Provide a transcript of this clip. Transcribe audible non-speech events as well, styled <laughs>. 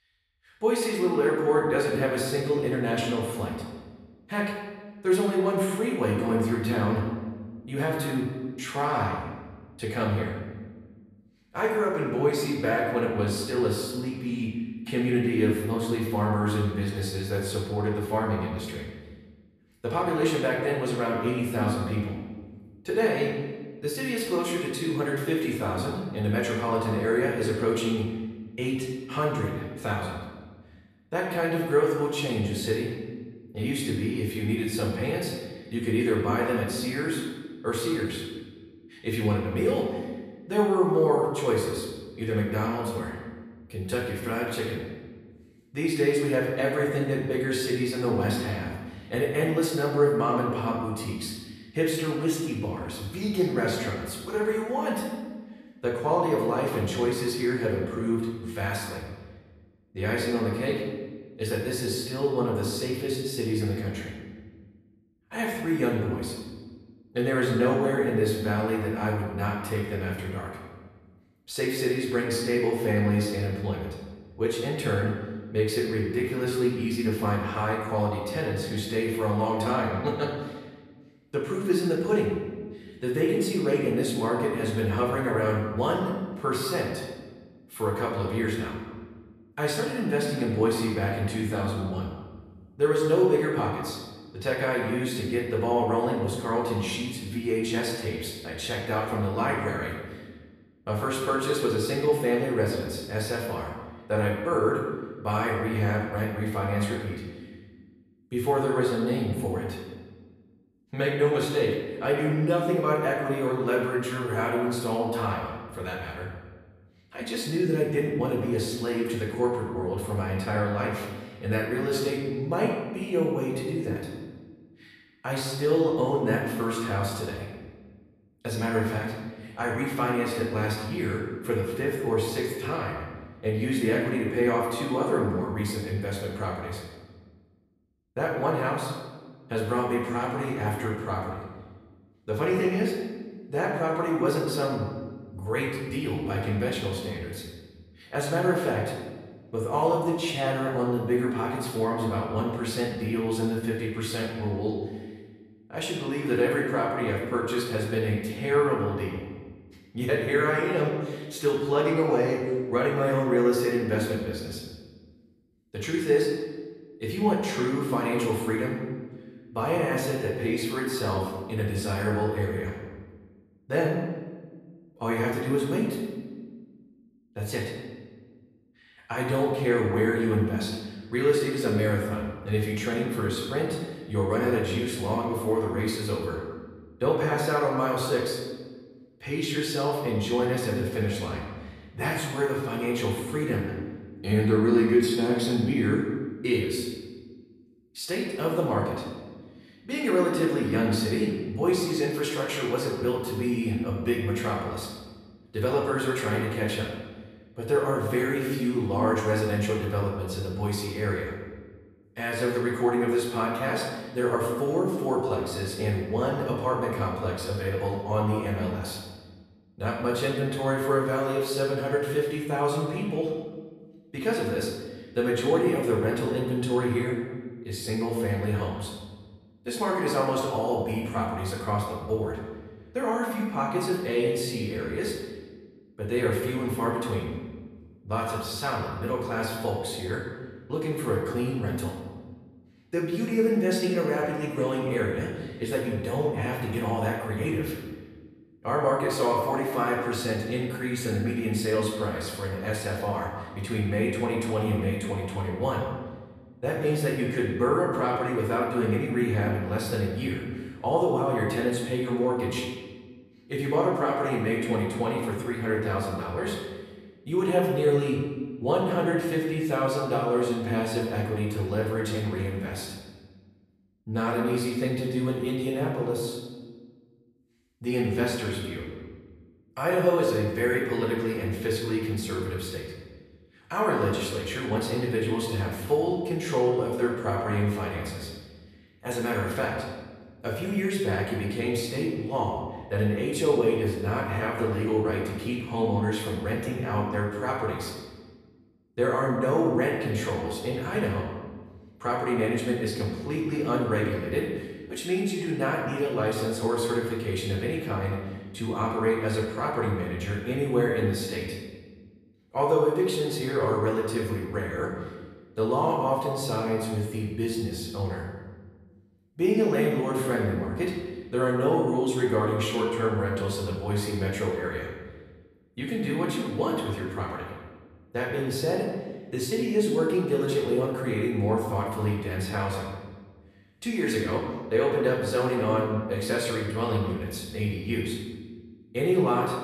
Boise's little airport doesn't have a single international flight. Heck, there's only one freeway going through town. You have to try to come here. I grew up in Boise back when it was still a sleepy community of mostly farmers and businesses that supported the farming industry. The population back then was around 80,000 people. Today, the city is closer to 250,000, and the metropolitan area is approaching 800,000. That kind of growth will change a city. It used to be if you needed some pants, you could either buy them at Sears or Sears. If you wanted a meal, there were more choices either McDonald's or Kentucky Fried Chicken. These days, we have everything that bigger cities in the West have an endless number of mom and pop boutiques, hipster whiskey bars, vegan restaurants, whatever you want. The quality of life and choices here have improved vastly. The icing on the cake? Is that this is still one of the safest cities in the country? I have three young boys, and there is nowhere in this valley that I would not take them after dark. Safe cities bring stable families and employment, which in turn makes it ridiculously easy to find high quality tenants who stay for a long time. <laughs> the proof is in the pudding. The vacancy rate in this market has been hovering around 1% for a couple of years now. I started investing in Boise back in 2001. There was no bigger pockets. The tech I used to get the ball rolling was Carlton Sheets VHS tapes I checked out from the library. My first purchase was a single-family residence, SFR, that I bird, buy, rehab, rent, refinance, repeat before there was a name for it. Make no mistake. I knew nothing about equity or leverage or how to install tile, for that matter. I just knew that I didn't want to be a slave to the corporate world for my entire life, and that real estate might be a way to do that. I still own that first house today. As a matter of fact, I refinanced it last year for the fifth or sixth time and used the equity to pay off two other more recent investment properties. That one house has brought me property after property. The funny thing is, that property wasn't some. Great deal by conventional standards. As a matter of fact, with all of the chatter on the bigger pockets forums about 1% deals and the 50% rule, I should believe that every property I've purchased has been a terrible deal. Yet here I am, still plugging away, running my own real estate investment business. The truth is, if you want true financial freedom, buy an asset that pays for itself in a desirable area. Then, all you have to do is wait. That's it. I don't care where you invest. Real estate is a marathon, and if you train for a sprint, you'll run out of juice long before the race is over. Don't pass out on mile six. Pace yourself and join us at the finish line. That's where the financial freedom and the really good snacks and beer is. State of the Market. Being a relatively young city, Boise's infrastructure wasn't built to be a big metropolis. Developers are trying to catch up, but there are very few large residential developments in the Boise area. As of the recording of this podcast, there are four fourplexes and one apartment complex available on the MLS. Not much inventory for a valley of 750,000 people. Because of this, the majority of the rental inventory here is single-family homes. This market is almost all B properties across the board. There are a few pockets of A and C areas, but they are few and far between. Lots of solid middle class folks here looking for a clean rental. The beauty of investing in a rapidly growing area is that you don't have to get all that creative. Our market saw a 45% increase in the median sales price for an SFR between May 2020 and May 2021. That means that you could bur a property without doing any rehab in less than a year, all the while your tenants pay your mortgage. If you bought a property in May 2020 for $300,000, you would have nearly $150,000 in passive equity to leverage and reinvest. Not an easy thing to do in Indianapolis. The Investor's View Idaho is a very politically and fiscally conservative state. Our legislature wants individuals to have full control of their property and finances. As a matter of fact, a few years back it became state law that an HOA does not have the legal right to keep homeowners from renting out their properties. There are no rent controls in Idaho. Property management is completely unregulated, which means you do not need a license or certification of any kind to operate as a property manager anywhere in the state. Although evictions here are relatively rare, the law often sides with the business owner. Being a landlord friendly market, there are no rules regarding short term rentals in the Boise metro area. You can do what you want with your property. That being said, the city is working diligently on creating more thoughtfully dense housing. Two years ago, they opened up zoning on accessory dwelling units, ADUs, any lot